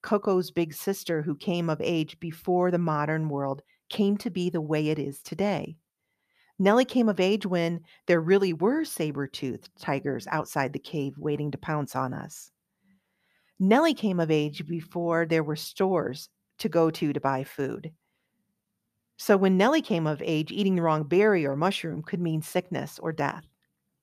Coco's big sister who came of age before the modern world came to be the way it is today. Nellie came of age when there really were saber toothed tigers outside the cave waiting to pounce on us. Nellie came of age before there were stores to go to to buy food. So when Nellie came of age, eating the wrong berry or mushroom could mean sickness or death.